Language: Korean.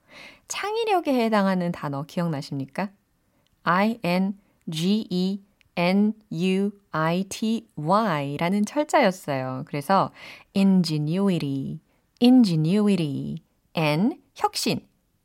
창의력에 해당하는 단어 기억나십니까? ingenuity라는 철자였어요. 그래서 ingenuity, ingenuity, and 혁신.